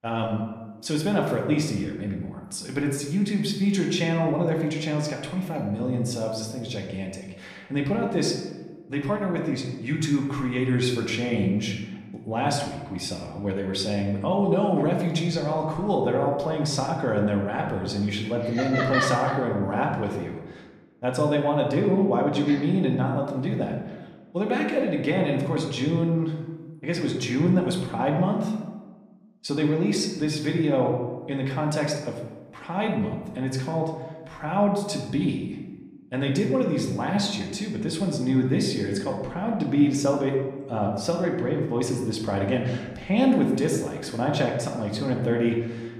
Um, so it's been up for at least a year, maybe more. So, but it's YouTube's featured channel. One of their feature channels has got 25 million subs. This thing's gigantic, and they put out this. They partner with these YouTube creators for change. Last week, we saw where they were saying, Oh no, refugees are all cool. They're all playing soccer and they're rappers, and you should let them in to play soccer and rap with you. That's all they want to do. Why would you be mean and not let them do that? Well, they're back at it again. And of course, June, I guess it was June that was Pride Month. So they release this video in the context of Pride Month, and it's called Proud to Be. And they did one of these last year too, but this one's new this year. It's called Proud to Be to Celebrate uh Celebrate Brave Voices of This Pride again, panned with dislikes. When I checked, something like 230